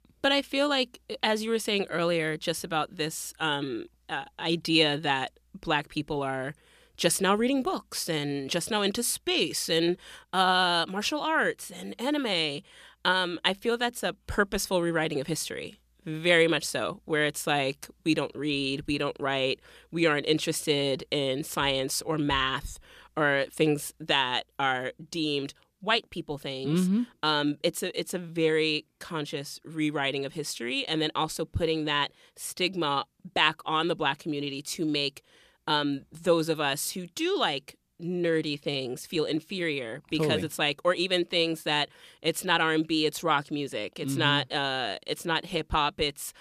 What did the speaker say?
But I feel like, as you were saying earlier, just about this um, uh, idea that Black people are just now reading books and just now into space and uh, martial arts and anime, um, I feel that's a purposeful rewriting of history very much so where it's like we don't read we don't write we aren't interested in science or math or things that are deemed white people things mm-hmm. um, it's a it's a very conscious rewriting of history and then also putting that stigma back on the black community to make um those of us who do like nerdy things feel inferior because totally. it's like or even things that it's not R&B it's rock music it's mm-hmm. not uh it's not hip hop it's